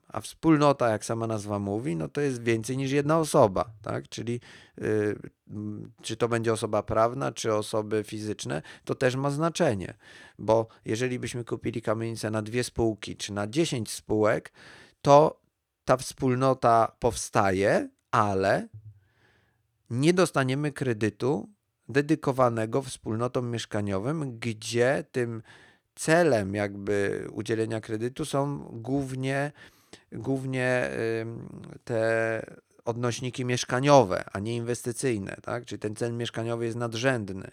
a wspólnota, jak sama nazwa mówi, no to jest więcej niż jedna osoba, tak, czyli yy, czy to będzie osoba prawna, czy osoby fizyczne, to też ma znaczenie, bo jeżeli byśmy kupili kamienicę na dwie spółki, czy na dziesięć spółek, to ta wspólnota powstaje, ale nie dostaniemy kredytu dedykowanego wspólnotom mieszkaniowym, gdzie tym Celem jakby udzielenia kredytu są głównie, głównie te odnośniki mieszkaniowe, a nie inwestycyjne, tak? czyli ten cel mieszkaniowy jest nadrzędny.